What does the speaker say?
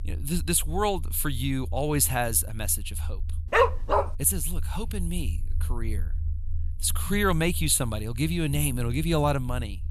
You know, this, this world for you always has a message of hope. It says, look, hope in me, a career. This career will make you somebody. It'll give you a name. It'll give you a lot of money.